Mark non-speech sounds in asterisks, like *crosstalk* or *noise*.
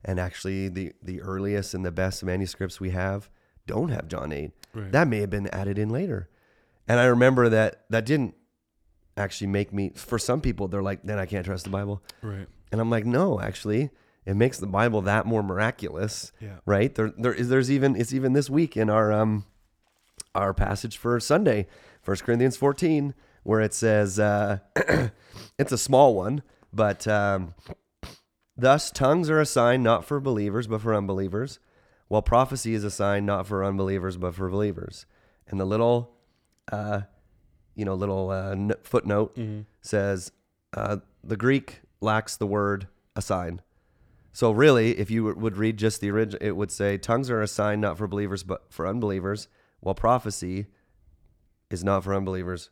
and actually the, the earliest and the best manuscripts we have don't have John 8. Right. That may have been added in later. And I remember that that didn't actually make me for some people they're like then I can't trust the Bible. Right. And I'm like no actually it makes the Bible that more miraculous. Yeah. Right? There, there is there's even it's even this week in our um our passage for Sunday, 1 Corinthians 14, where it says uh *clears throat* it's a small one, but um thus tongues are a sign not for believers but for unbelievers. Well, prophecy is a sign not for unbelievers but for believers, and the little, uh, you know, little uh, n- footnote mm-hmm. says uh, the Greek lacks the word "a sign." So, really, if you w- would read just the original, it would say tongues are a sign not for believers but for unbelievers. While prophecy is not for unbelievers